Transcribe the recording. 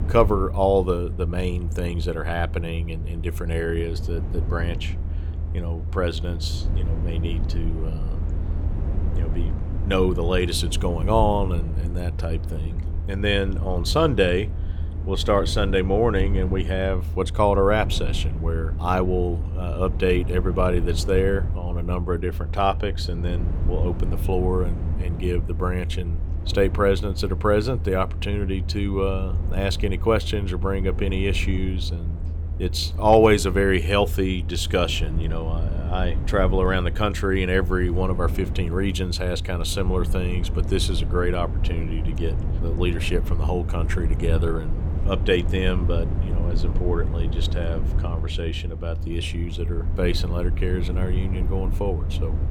cover all the, the main things that are happening in, in different areas that, that branch, you know, presidents you know may need to uh, you know be know the latest that's going on and, and that type thing. And then on Sunday, We'll start Sunday morning, and we have what's called a wrap session, where I will uh, update everybody that's there on a number of different topics, and then we'll open the floor and, and give the branch and state presidents that are present the opportunity to uh, ask any questions or bring up any issues, and it's always a very healthy discussion. You know, I, I travel around the country, and every one of our 15 regions has kind of similar things, but this is a great opportunity to get the leadership from the whole country together and update them but you know as importantly just have conversation about the issues that are facing letter carriers in our union going forward so